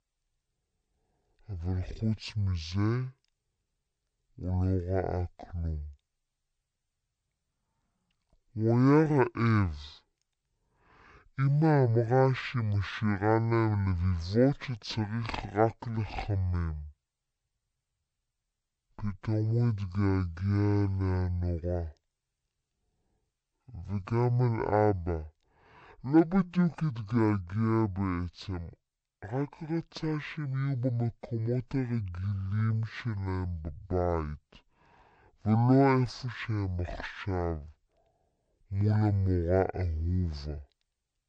אבל חוץ מזה, הוא לא ראה כלום. הוא היה רעב. אמא אמרה שהיא משאירה להם לביבות שצריך רק לחמם. פתאום הוא התגעגע אליה נורא. וגם אל אבא, לא בדיוק התגעגע בעצם, רק רצה שהם יהיו במקומות הרגילים שלהם בבית, ולא איפה שהם עכשיו, מול המורה אהובה.